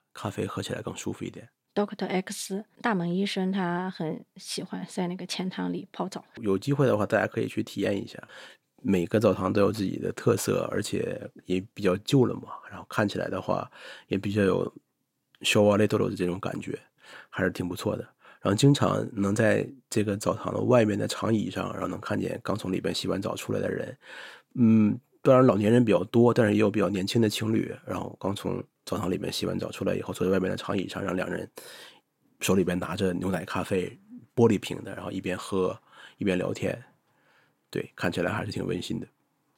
咖啡，喝起来更舒服一点。Doctor X 大门医生他很喜欢在那个钱塘里泡澡，有机会的话大家可以去体验一下。每个澡堂都有自己的特色，而且也比较旧了嘛，然后看起来的话也比较有 s h 雷 w a l i t 这种感觉，还是挺不错的。然后经常能在这个澡堂的外面的长椅上，然后能看见刚从里边洗完澡出来的人，嗯。虽然，老年人比较多，但是也有比较年轻的情侣。然后刚从澡堂里面洗完澡出来以后，坐在外面的长椅上，让两人手里边拿着牛奶、咖啡、玻璃瓶的，然后一边喝一边聊天。对，看起来还是挺温馨的